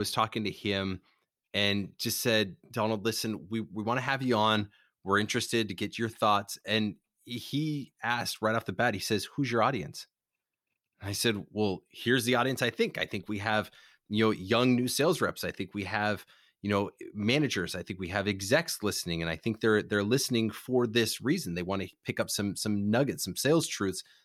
was talking to him and just said, "Donald, listen, we we want to have you on. We're interested to get your thoughts and he asked right off the bat, he says, "Who's your audience?" I said, "Well, here's the audience, I think I think we have you know young new sales reps. I think we have you know managers. I think we have execs listening, and I think they're they're listening for this reason. They want to pick up some some nuggets, some sales truths